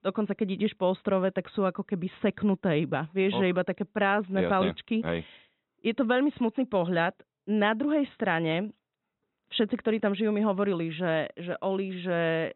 Dokonca keď ideš po ostrove, tak sú ako keby seknuté iba. Vieš, Op, že iba také prázdne jasne, paličky. Hej. Je to veľmi smutný pohľad. Na druhej strane... Všetci, ktorí tam žijú, mi hovorili, že, že Oli, že